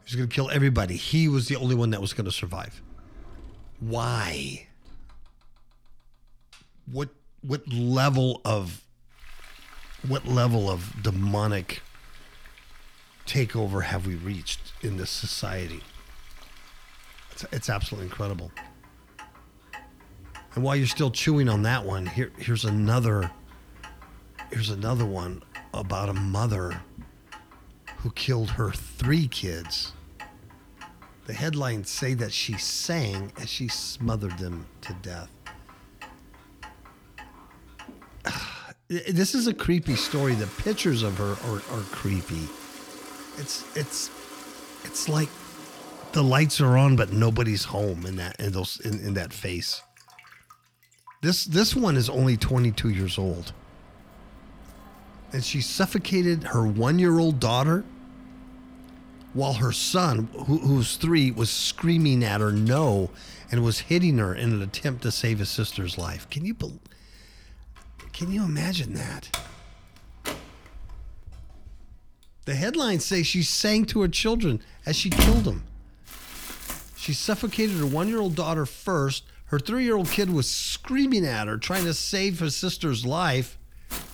He was going to kill everybody. He was the only one that was going to survive. Why what, what level of what level of demonic takeover have we reached in this society? It's, it's absolutely incredible. And while you're still chewing on that one, here here's another here's another one about a mother who killed her three kids. The headlines say that she sang as she smothered them to death. This is a creepy story. The pictures of her are, are creepy. It's it's it's like the lights are on, but nobody's home in that in those in, in that face. This, this one is only twenty two years old, and she suffocated her one year old daughter while her son, who, who's three, was screaming at her no and was hitting her in an attempt to save his sister's life. Can you can you imagine that? The headlines say she sang to her children as she killed them. She suffocated her one year old daughter first her three-year-old kid was screaming at her trying to save his sister's life.